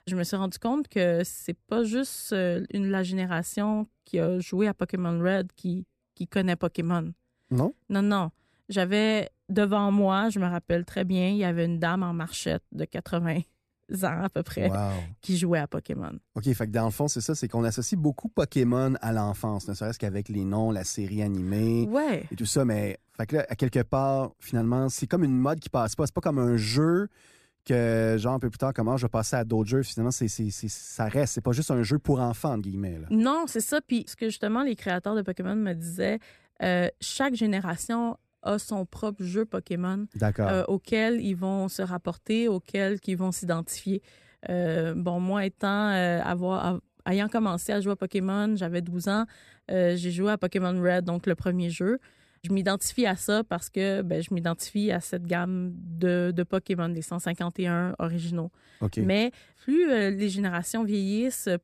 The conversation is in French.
je me suis rendu compte que c'est pas juste euh, une la génération qui a joué à Pokémon Red qui qui connaît Pokémon. Non Non non, j'avais devant moi, je me rappelle très bien, il y avait une dame en marchette de 80 à peu près, wow. qui jouait à Pokémon. OK, fait que dans le fond, c'est ça, c'est qu'on associe beaucoup Pokémon à l'enfance, ne serait-ce qu'avec les noms, la série animée ouais. et tout ça, mais fait que là, à quelque part, finalement, c'est comme une mode qui passe. C'est pas comme un jeu que genre, un peu plus tard, comment je vais passer à d'autres jeux. Finalement, c'est, c'est, c'est, ça reste, c'est pas juste un jeu pour enfants, de guillemets. Là. Non, c'est ça. Puis, ce que justement les créateurs de Pokémon me disaient, euh, chaque génération a son propre jeu Pokémon D'accord. Euh, auquel ils vont se rapporter auquel qui vont s'identifier euh, bon moi étant euh, avoir à, ayant commencé à jouer à Pokémon j'avais 12 ans euh, j'ai joué à Pokémon Red donc le premier jeu je m'identifie à ça parce que ben je m'identifie à cette gamme de de Pokémon des 151 originaux okay. mais plus euh, les générations vieillissent